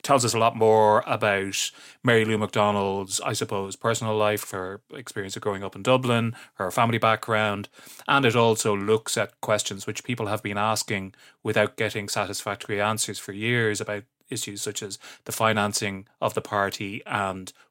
tells us a lot more about Mary Lou MacDonald's, I suppose, personal life, her experience of growing up in Dublin, her family background. And it also looks at questions. Which people have been asking without getting satisfactory answers for years about issues such as the financing of the party and